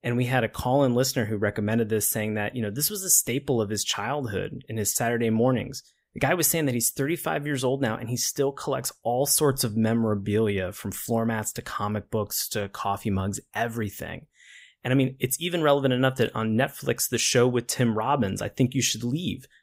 And we had a call in listener who recommended this saying that, you know, this was a staple of his childhood in his Saturday mornings. The guy was saying that he's 35 years old now and he still collects all sorts of memorabilia from floor mats to comic books to coffee mugs, everything. And I mean, it's even relevant enough that on Netflix, the show with Tim Robbins, I think you should leave.